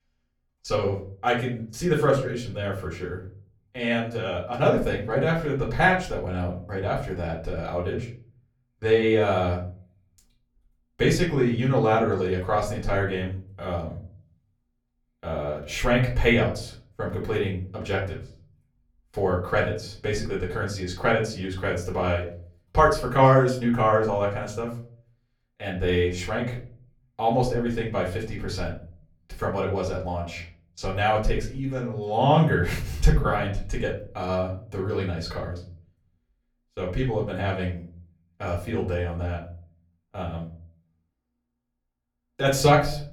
So. I can see the frustration there for sure. And uh, another thing, right after the patch that went out right after that uh, outage, they uh, basically unilaterally across the entire game um, uh, shrank payouts from completing objectives for credits. Basically, the currency is credits. You use credits to buy parts for cars, new cars, all that kind of stuff. And they shrank almost everything by 50% from what it was at launch. So now it takes even longer to grind to get uh, the really nice cars, so people have been having a field day on that. Um, that sucks.